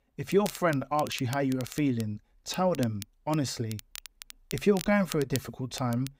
If your friend asks you how you are feeling, tell them honestly. If you're going through a difficult time,